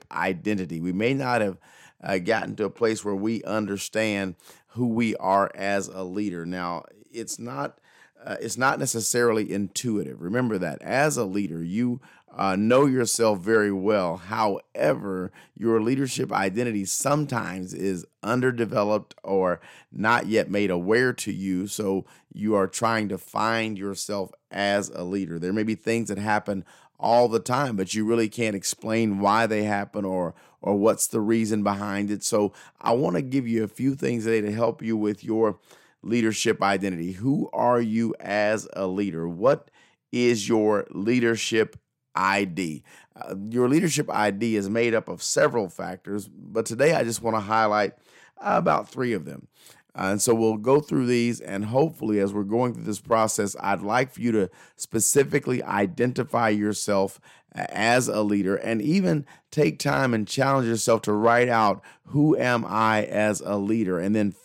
identity. We may not have. I uh, got into a place where we understand who we are as a leader. Now, it's not—it's uh, not necessarily intuitive. Remember that as a leader, you uh, know yourself very well. However, your leadership identity sometimes is underdeveloped or not yet made aware to you. So you are trying to find yourself as a leader. There may be things that happen. All the time, but you really can't explain why they happen or or what's the reason behind it. So I want to give you a few things today to help you with your leadership identity. Who are you as a leader? What is your leadership ID? Uh, your leadership ID is made up of several factors, but today I just want to highlight about three of them. And so we'll go through these, and hopefully, as we're going through this process, I'd like for you to specifically identify yourself as a leader and even take time and challenge yourself to write out, Who am I as a leader? and then